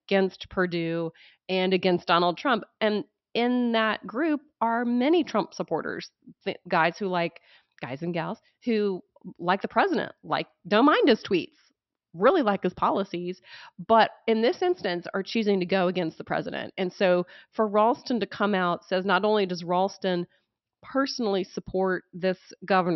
Purdue and against Donald Trump. And in that group are many Trump supporters, th- guys who like, guys and gals, who like the president, like, don't mind his tweets, really like his policies, but in this instance are choosing to go against the president. And so for Ralston to come out says not only does Ralston personally support this